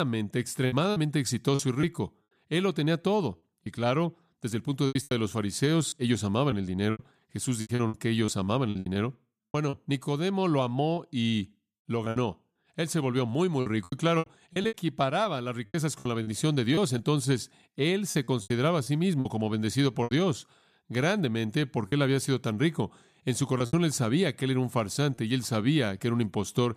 extremadamente exitoso y rico. Él lo tenía todo, y claro, desde el punto de vista de los fariseos, ellos amaban el dinero. Jesús dijeron que ellos amaban el dinero. Bueno, Nicodemo lo amó y lo ganó. Él se volvió muy, muy rico y, claro, él equiparaba las riquezas con la bendición de Dios. Entonces, él se consideraba a sí mismo como bendecido por Dios grandemente porque él había sido tan rico. En su corazón él sabía que él era un farsante y él sabía que era un impostor